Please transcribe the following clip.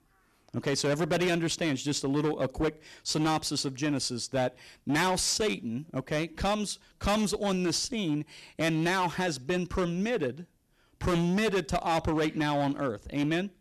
okay so everybody understands just a little a quick synopsis of genesis that now satan okay comes comes on the scene and now has been permitted permitted to operate now on earth amen